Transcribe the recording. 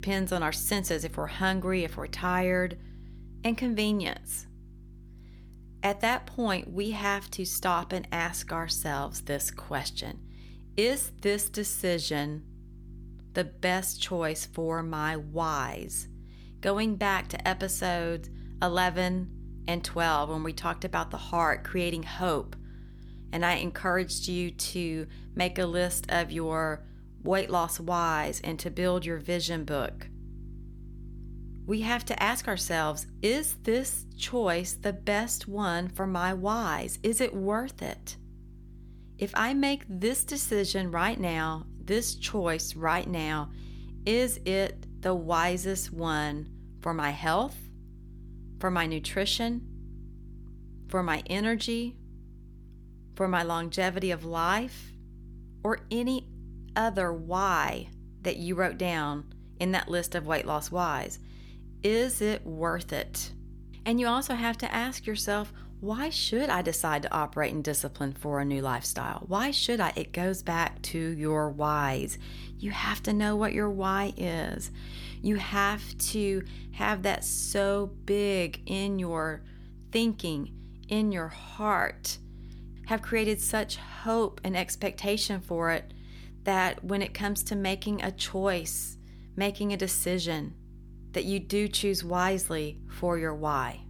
on our senses if we're hungry, if we're tired, and convenience. At that point, we have to stop and ask ourselves this question. Is this decision the best choice for my whys? Going back to episodes 11 and 12 when we talked about the heart creating hope. And I encouraged you to make a list of your weight loss whys and to build your vision book. We have to ask ourselves Is this choice the best one for my whys? Is it worth it? If I make this decision right now, this choice right now, is it the wisest one for my health, for my nutrition, for my energy, for my longevity of life, or any other why that you wrote down in that list of weight loss whys? Is it worth it? And you also have to ask yourself, why should I decide to operate in discipline for a new lifestyle? Why should I? It goes back to your whys. You have to know what your why is. You have to have that so big in your thinking, in your heart, have created such hope and expectation for it that when it comes to making a choice, making a decision, that you do choose wisely for your why.